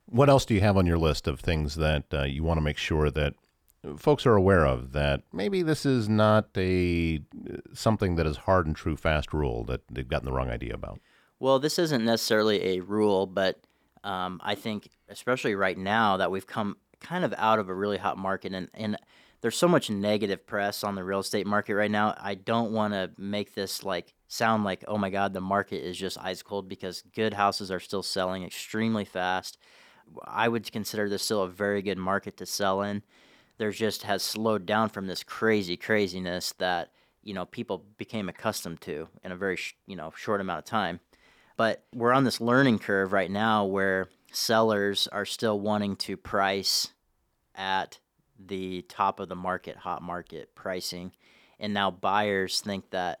what else do you have on your list of things that uh, you want to make sure that folks are aware of that maybe this is not a something that is hard and true fast rule that they've gotten the wrong idea about well this isn't necessarily a rule but um, i think especially right now that we've come kind of out of a really hot market and, and there's so much negative press on the real estate market right now i don't want to make this like sound like oh my god the market is just ice cold because good houses are still selling extremely fast i would consider this still a very good market to sell in there's just has slowed down from this crazy craziness that you know people became accustomed to in a very sh- you know short amount of time but we're on this learning curve right now where sellers are still wanting to price at the top of the market hot market pricing and now buyers think that